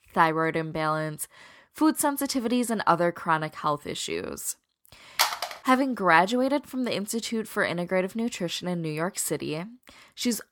thyroid imbalance, food sensitivities, and other chronic health issues. Having graduated from the Institute for Integrative Nutrition in New York City, she's